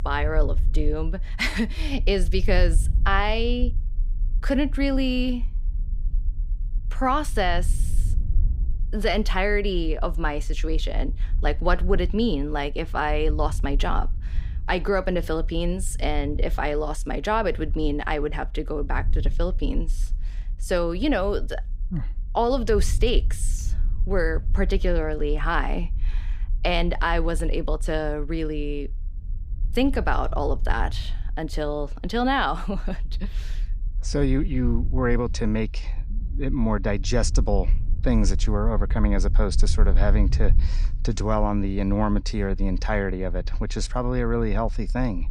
of doom is because I couldn't really process the entirety of my situation like what would it mean like if i lost my job i grew up in the philippines and if i lost my job it would mean i would have to go back to the philippines so you know the, mm. all of those stakes were particularly high and i wasn't able to really think about all of that until until now So you, you were able to make it more digestible things that you were overcoming as opposed to sort of having to to dwell on the enormity or the entirety of it, which is probably a really healthy thing.